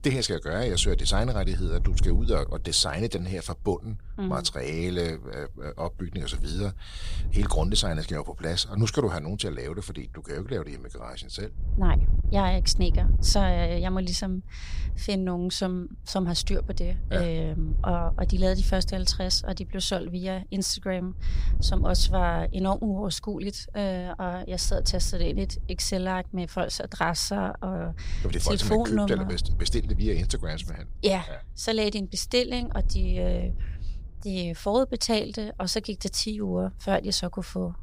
det her skal jeg gøre, jeg søger designrettigheder, du skal ud og, og designe den her fra bunden, mm. materiale, øh, opbygning osv. Hele grunddesignet skal jo på plads, og nu skal du have nogen til at lave det, fordi du kan jo ikke lave det hjemme i garagen selv. Nej. Jeg er ikke sneker, så jeg må ligesom finde nogen, som, som har styr på det. Ja. Øhm, og, og de lavede de første 50, og de blev solgt via Instagram, som også var enormt uoverskueligt. Øh, og jeg sad og testede det ind i et Excel-ark med folks adresser og telefonnummer. Så var det telefonnummer. folk, som eller bestilte det via Instagram? Som ja, ja, så lagde de en bestilling, og de, øh, de forudbetalte, og så gik det 10 uger, før jeg så kunne få øh,